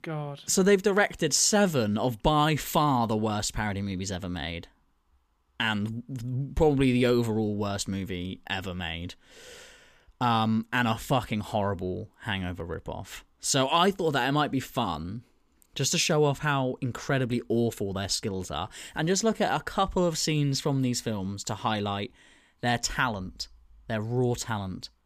God. so they've directed seven of by far the worst parody movies ever made. And probably the overall worst movie ever made. Um, and a fucking horrible hangover ripoff. So I thought that it might be fun, just to show off how incredibly awful their skills are, and just look at a couple of scenes from these films to highlight their talent, their raw talent